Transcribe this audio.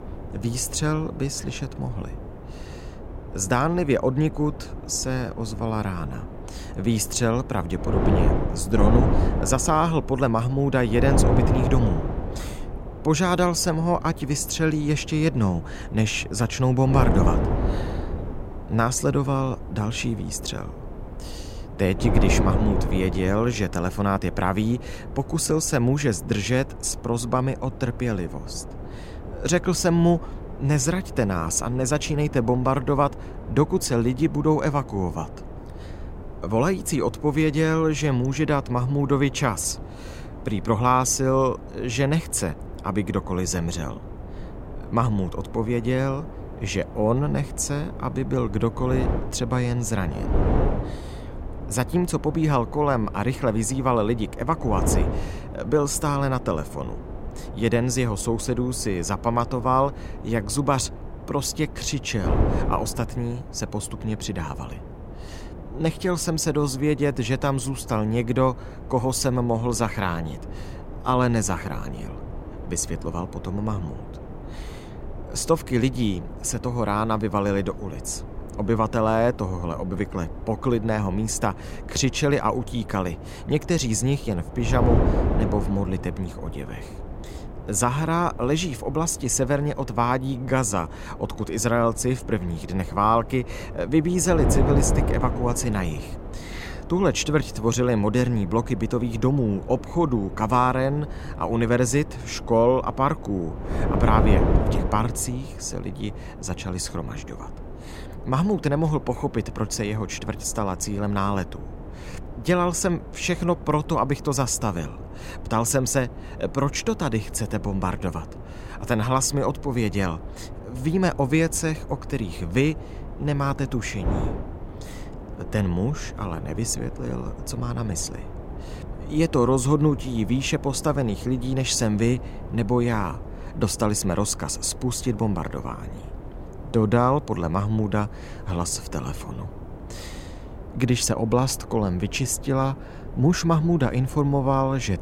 výstřel by slyšet mohli. Zdánlivě odnikud se ozvala rána. Výstřel, pravděpodobně z dronu, zasáhl podle Mahmúda jeden z obytných domů. Požádal jsem ho, ať vystřelí ještě jednou, než začnou bombardovat. Následoval další výstřel. Teď, když Mahmud věděl, že telefonát je pravý, pokusil se může zdržet s prozbami o trpělivost. Řekl jsem mu: Nezraďte nás a nezačínejte bombardovat, dokud se lidi budou evakuovat. Volající odpověděl, že může dát Mahmudovi čas. Prý prohlásil, že nechce. Aby kdokoliv zemřel. Mahmud odpověděl, že on nechce, aby byl kdokoliv třeba jen zraněn. Zatímco pobíhal kolem a rychle vyzýval lidi k evakuaci, byl stále na telefonu. Jeden z jeho sousedů si zapamatoval, jak zubař prostě křičel a ostatní se postupně přidávali. Nechtěl jsem se dozvědět, že tam zůstal někdo, koho jsem mohl zachránit, ale nezachránil vysvětloval potom Mahmud. Stovky lidí se toho rána vyvalili do ulic. Obyvatelé tohohle obvykle poklidného místa křičeli a utíkali, někteří z nich jen v pyžamu nebo v modlitebních oděvech. Zahra leží v oblasti severně od vádí Gaza, odkud Izraelci v prvních dnech války vybízeli civilisty k evakuaci na jich. Tuhle čtvrť tvořily moderní bloky bytových domů, obchodů, kaváren a univerzit, škol a parků. A právě v těch parcích se lidi začali schromažďovat. Mahmoud nemohl pochopit, proč se jeho čtvrť stala cílem náletů. Dělal jsem všechno proto, abych to zastavil. Ptal jsem se, proč to tady chcete bombardovat? A ten hlas mi odpověděl, víme o věcech, o kterých vy nemáte tušení. Ten muž ale nevysvětlil, co má na mysli. Je to rozhodnutí výše postavených lidí, než jsem vy nebo já. Dostali jsme rozkaz spustit bombardování. Dodal podle Mahmuda hlas v telefonu. Když se oblast kolem vyčistila, muž Mahmuda informoval, že